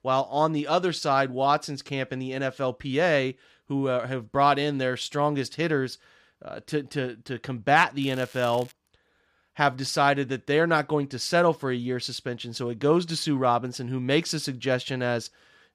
While on the other side, Watson's camp and the NFLPA, who uh, have brought in their strongest hitters uh, to to to combat the NFL, have decided that they're not going to settle for a year suspension. So it goes to Sue Robinson, who makes a suggestion as